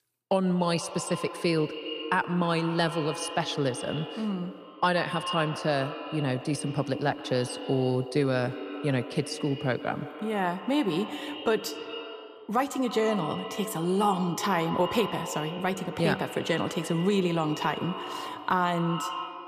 on my specific field at my level of specialism." Mm. I don't have time to, you know, do some public lectures or do a, you know, kids' school program. Yeah, maybe. But writing a journal takes a long time, or paper. Sorry, writing a paper yeah. for a journal takes a really long time. And